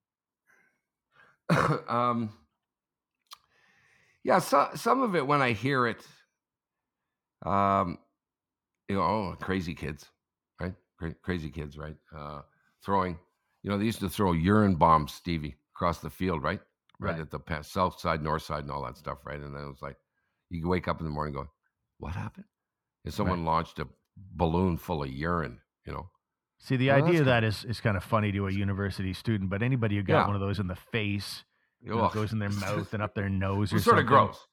um yeah so, some of it when i hear it um, you know, oh crazy kids crazy kids right uh throwing you know they used to throw urine bombs stevie across the field right right, right. at the past, south side north side and all that stuff right and then it was like you could wake up in the morning going what happened And someone right. launched a balloon full of urine you know see the well, idea kind of that is, is kind of funny to a university student but anybody who got yeah. one of those in the face know, goes in their mouth and up their nose it's sort something. of gross